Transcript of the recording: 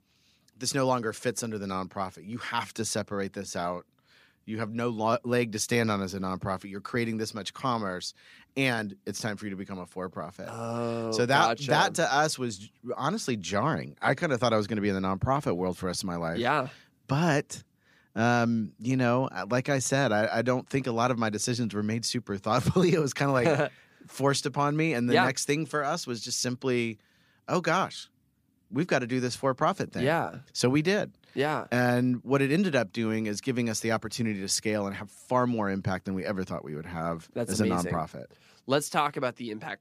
"This no longer fits under the nonprofit. You have to separate this out." You have no leg to stand on as a nonprofit. You're creating this much commerce and it's time for you to become a for profit. Oh, so, that, gotcha. that to us was honestly jarring. I kind of thought I was going to be in the nonprofit world for the rest of my life. Yeah, But, um, you know, like I said, I, I don't think a lot of my decisions were made super thoughtfully. It was kind of like forced upon me. And the yeah. next thing for us was just simply, oh gosh. We've got to do this for-profit thing. Yeah. So we did. Yeah. And what it ended up doing is giving us the opportunity to scale and have far more impact than we ever thought we would have That's as amazing. a nonprofit. Let's talk about the